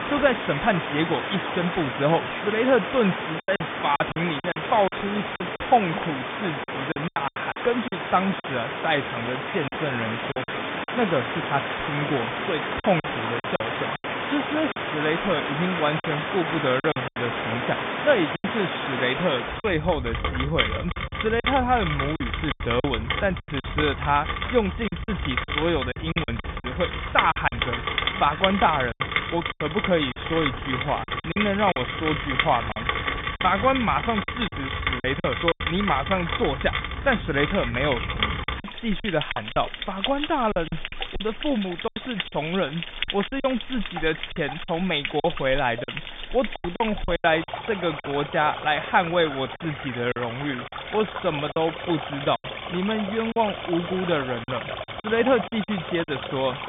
就在审判结果一宣布之后，史雷特顿时在法庭里面爆出一声痛苦至极的呐喊。根据当时啊在场的见证人说。那个是他听过最痛苦的叫声。此时的史雷特已经完全顾不得任何的形象，那已经是史雷特最后的机会了。史雷特他的母语是德文，但此时的他用尽自己所有的英文词汇，大喊着：“法官大人，我可不可以说一句话？您能让我说句话吗？”法官马上制止史雷特说：“你马上坐下。”但史雷特没有停，他继续的喊道：“法官大人，我的父母都是穷人，我是用自己的钱从美国回来的，我主动回来这个国家来捍卫我自己的荣誉，我什么都不知道，你们冤枉无辜的人了。”史雷特继续接着说